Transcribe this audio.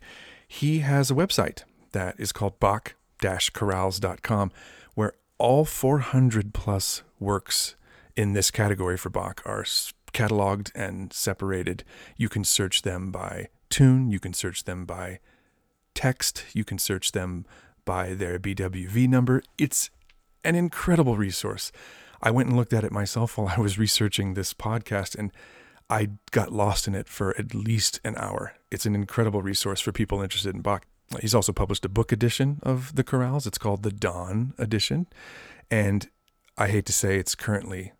He has a website that is called bach-chorales.com, where all 400-plus works in this category for Bach are cataloged and separated. You can search them by tune, you can search them by text, you can search them by their BWV number. It's an incredible resource. I went and looked at it myself while I was researching this podcast and I got lost in it for at least an hour. It's an incredible resource for people interested in Bach. He's also published a book edition of the Chorales. It's called The Dawn Edition. And I hate to say it's currently